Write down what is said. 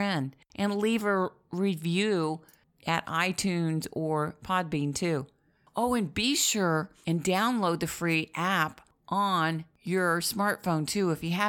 and leave a review at iTunes or Podbean too. Oh, and be sure and download the free app on your smartphone too if you